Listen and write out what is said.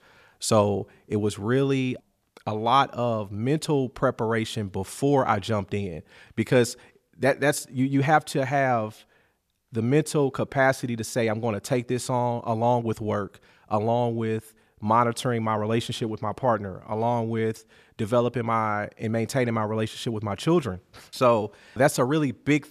So it was really a lot of mental preparation before I jumped in, because that—that's you—you have to have the mental capacity to say, "I'm going to take this on," along with work, along with monitoring my relationship with my partner, along with. Developing my and maintaining my relationship with my children. So that's a really big